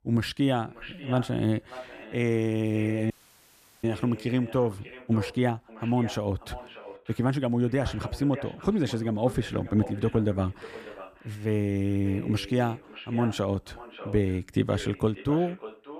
הוא משקיע, כיוון שאנחנו אה, מכירים טוב, הוא משקיע המון שעות. וכיוון שגם הוא יודע שמחפשים אותו, חוץ מזה שזה גם האופי שלו, באמת לבדוק כל דבר. והוא משקיע המון שעות בכתיבה של כל טור,